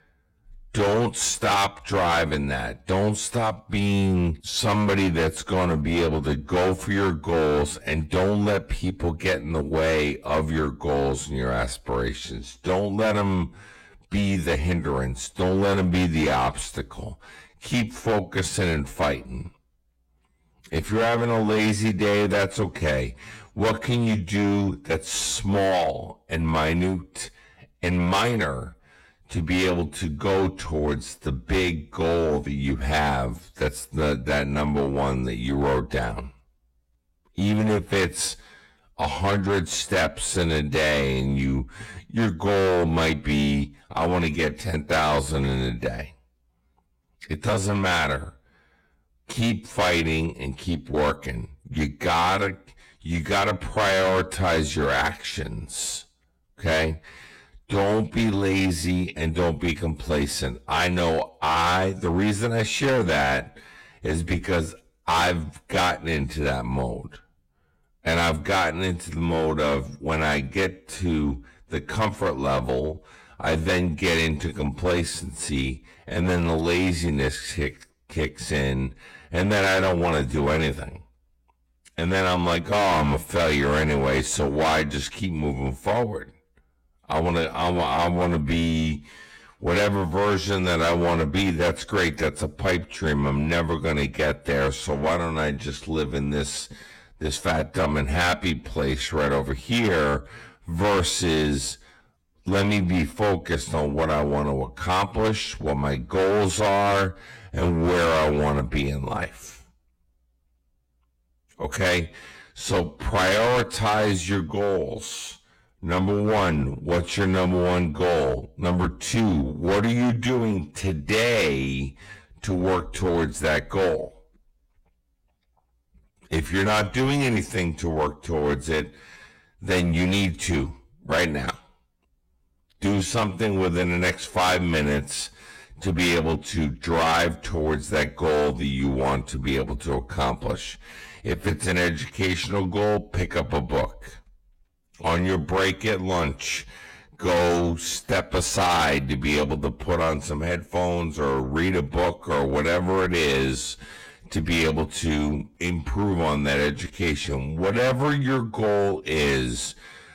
Don't stop driving that. Don't stop being somebody that's going to be able to go for your goals and don't let people get in the way of your goals and your aspirations. Don't let them be the hindrance. Don't let them be the obstacle. Keep focusing and fighting if you're having a lazy day that's okay what can you do that's small and minute and minor to be able to go towards the big goal that you have that's the, that number one that you wrote down even if it's 100 steps in a day and you your goal might be i want to get 10000 in a day it doesn't matter keep fighting and keep working you gotta you gotta prioritize your actions okay don't be lazy and don't be complacent i know i the reason i share that is because i've gotten into that mode and I've gotten into the mode of when I get to the comfort level, I then get into complacency, and then the laziness kick, kicks in, and then I don't want to do anything. And then I'm like, oh, I'm a failure anyway. So why just keep moving forward? I want to. I, w- I want to be whatever version that I want to be. That's great. That's a pipe dream. I'm never going to get there. So why don't I just live in this this fat, dumb, and happy place right over here? Versus let me be focused on what I want to accomplish, what my goals are, and where I want to be in life. Okay, so prioritize your goals. Number one, what's your number one goal? Number two, what are you doing today to work towards that goal? If you're not doing anything to work towards it, then you need to right now do something within the next five minutes to be able to drive towards that goal that you want to be able to accomplish. If it's an educational goal, pick up a book. On your break at lunch, go step aside to be able to put on some headphones or read a book or whatever it is to be able to improve on that education. Whatever your goal is,